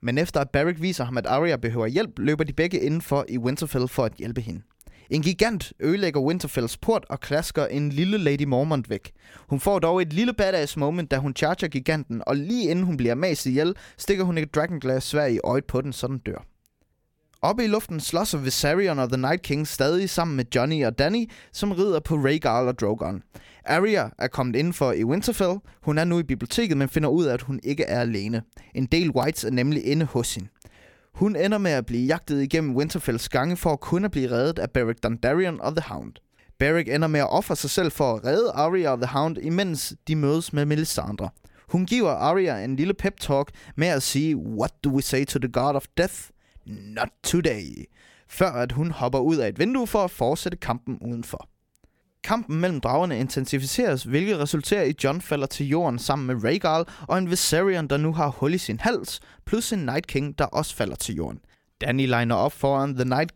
Men efter at Barrick viser ham, at Arya behøver hjælp, løber de begge indenfor i Winterfell for at hjælpe hende. En gigant ødelægger Winterfells port og klasker en lille Lady Mormont væk. Hun får dog et lille badass moment, da hun charger giganten, og lige inden hun bliver mast ihjel, stikker hun et dragonglass svær i øjet på den, så den dør. Oppe i luften slåser sig Viserion og The Night King stadig sammen med Johnny og Danny, som rider på Rhaegal og Drogon. Arya er kommet for i Winterfell. Hun er nu i biblioteket, men finder ud af, at hun ikke er alene. En del whites er nemlig inde hos hende. Hun ender med at blive jagtet igennem Winterfells gange for at kunne blive reddet af Beric Dondarrion og The Hound. Beric ender med at ofre sig selv for at redde Arya og The Hound, imens de mødes med Melisandre. Hun giver Arya en lille pep-talk med at sige, What do we say to the god of death? Not today. Før at hun hopper ud af et vindue for at fortsætte kampen udenfor. Kampen mellem dragerne intensificeres, hvilket resulterer i, at Jon falder til jorden sammen med Rhaegal og en Viserion, der nu har hul i sin hals, plus en Night King, der også falder til jorden. Danny liner op foran The Night